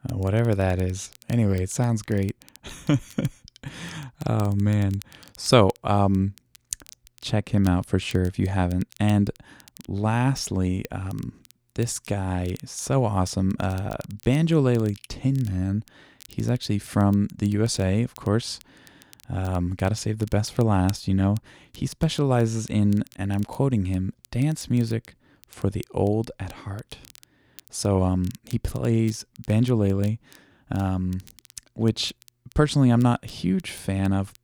whatever that is. Anyway, it sounds great. oh man. So, um, check him out for sure if you haven't. And lastly, um, this guy, so awesome, uh, Banjo Lele Tin Man. He's actually from the USA, of course. Um, gotta save the best for last, you know. He specializes in, and I'm quoting him, dance music for the old at heart. So, um, he plays banjo lele, um, which. Personally, I'm not a huge fan of,